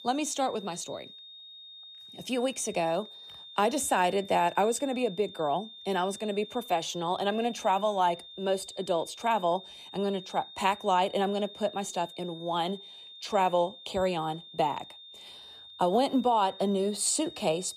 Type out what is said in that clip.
let me start with my story. A few weeks ago, I decided that I was going to be a big girl and I was going to be professional and I'm going to travel like most adults travel. I'm going to tra- pack light and I'm going to put my stuff in one travel carry on bag. I went and bought a new suitcase